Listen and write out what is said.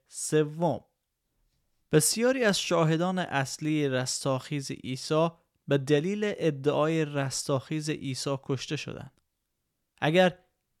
سوم بسیاری از شاهدان اصلی رستاخیز عیسی به دلیل ادعای رستاخیز عیسی کشته شدند. اگر